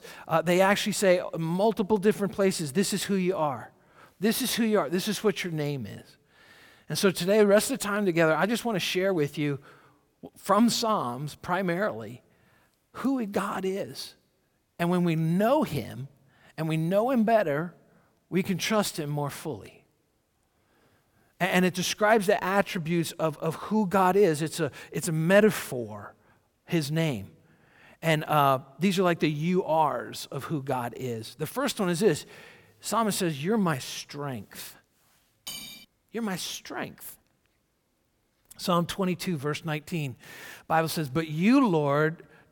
uh, they actually say multiple different places this is who you are this is who you are. This is what your name is. And so, today, the rest of the time together, I just want to share with you from Psalms primarily who God is. And when we know him and we know him better, we can trust him more fully. And it describes the attributes of, of who God is, it's a, it's a metaphor, his name. And uh, these are like the URs of who God is. The first one is this psalmist says you're my strength you're my strength psalm 22 verse 19 bible says but you lord